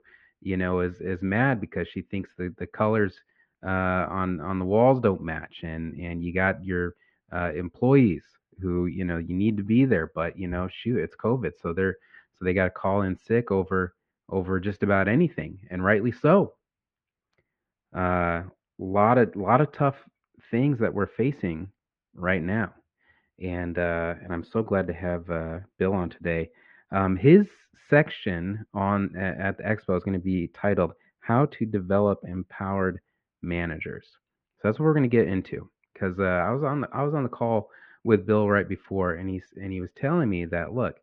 you know, is, is mad because she thinks that the colors uh, on, on the walls don't match. And, and you got your uh, employees. Who you know you need to be there, but you know, shoot, it's COVID, so they're so they got to call in sick over over just about anything, and rightly so. A uh, lot of a lot of tough things that we're facing right now, and uh, and I'm so glad to have uh, Bill on today. Um, his section on at the expo is going to be titled "How to Develop Empowered Managers." So that's what we're going to get into because uh, I was on the I was on the call with bill right before and he's and he was telling me that look